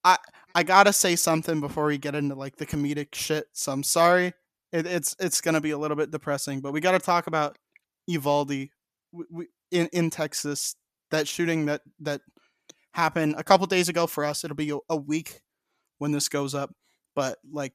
I gotta say something before we get into like the comedic shit. So I'm sorry. It, it's it's gonna be a little bit depressing, but we gotta talk about Evaldi we, we, in, in Texas that shooting that that happened a couple of days ago for us it'll be a week when this goes up but